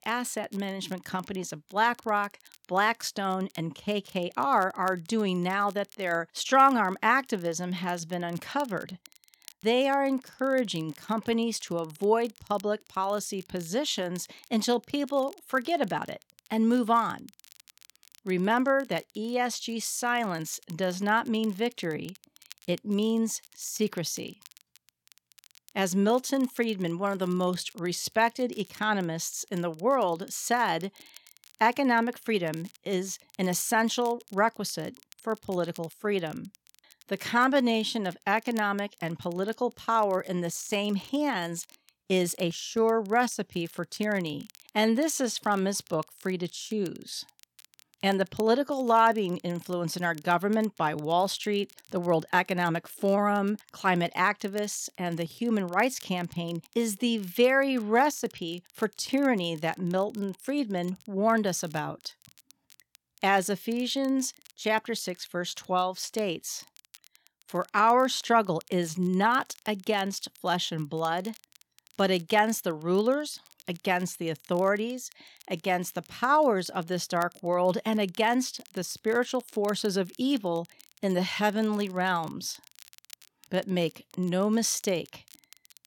asset management companies of BlackRock, Blackstone, and KKR are doing now that their strong arm activism has been uncovered? They are encouraging companies to avoid public policy positions until people forget about it and move on. Remember that ESG silence does not mean victory, it means secrecy. As Milton Friedman, one of the most respected economists in the world, said, economic freedom is an essential requisite for political freedom. The combination of economic and political power in the same hands is a sure recipe for tyranny. And this is from his book, Free to Choose and the political lobbying influence in our government by wall street the world economic forum climate activists and the human rights campaign is the very recipe for tyranny that milton friedman warned us about as ephesians chapter 6 verse 12 states for our struggle is not against flesh and blood but against the rulers Against the authorities, against the powers of this dark world, and against the spiritual forces of evil in the heavenly realms. But make no mistake,